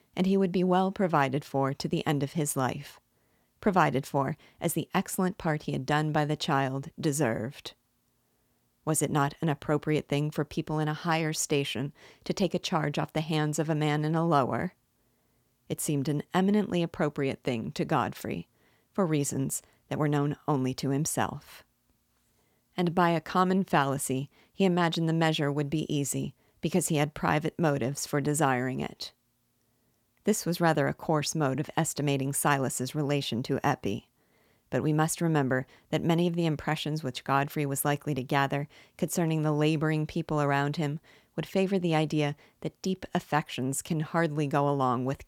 and he would be well provided for to the end of his life provided for as the excellent part he had done by the child deserved. Was it not an appropriate thing for people in a higher station to take a charge off the hands of a man in a lower? It seemed an eminently appropriate thing to Godfrey, for reasons that were known only to himself. And by a common fallacy, he imagined the measure would be easy, because he had private motives for desiring it. This was rather a coarse mode of estimating Silas's relation to Eppie, but we must remember that many of the impressions which Godfrey was likely to gather concerning the laboring people around him would favor the idea that deep affections can hardly go along with